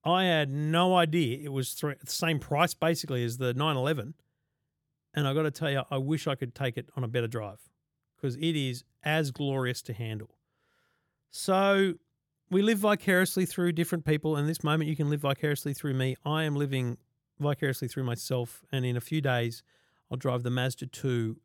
I had no idea it was three, the same price basically as the 911. And I got to tell you, I wish I could take it on a better drive because it is as glorious to handle. So we live vicariously through different people. And in this moment, you can live vicariously through me. I am living vicariously through myself. And in a few days, I'll drive the Mazda 2